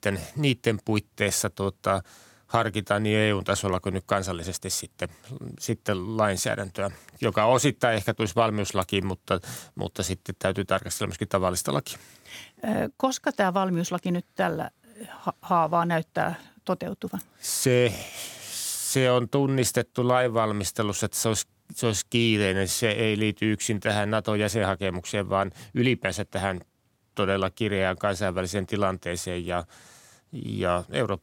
niiden puitteissa tuota, harkitaan niin EU-tasolla kuin nyt kansallisesti sitten, sitten lainsäädäntöä, joka osittain ehkä tulisi valmiuslakiin, mutta, mutta sitten täytyy tarkastella myöskin tavallista lakia. Koska tämä valmiuslaki nyt tällä, haavaa näyttää toteutuvan? Se, se on tunnistettu lainvalmistelussa, että se olisi, se olisi kiireinen. Se ei liity yksin tähän NATO-jäsenhakemukseen, vaan ylipäänsä tähän todella kireään kansainväliseen tilanteeseen ja, ja